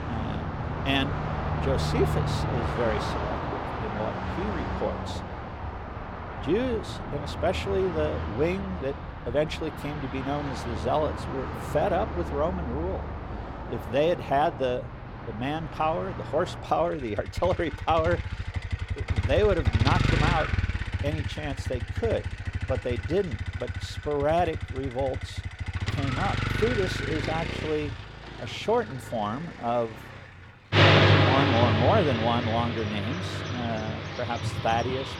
um, and Josephus is very selective in what he reports. Jews and especially the wing that eventually came to be known as the Zealots were fed up with Roman rule. If they had had the the manpower, the horsepower, the artillery power—they would have knocked them out any chance they could, but they didn't. But sporadic revolts came up. Thudis is actually a shortened form of one or more than one longer names, uh, perhaps Thaddeus,